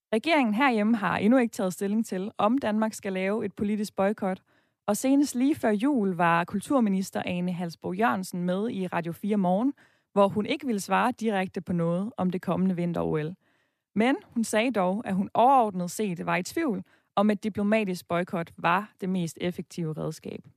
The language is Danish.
Regeringen herhjemme har endnu ikke taget stilling til, om Danmark skal lave et politisk boykot, og senest lige før jul var kulturminister Ane Halsborg Jørgensen med i Radio 4 Morgen, hvor hun ikke ville svare direkte på noget om det kommende vinter Men hun sagde dog, at hun overordnet set var i tvivl om, at et diplomatisk boykot var det mest effektive redskab.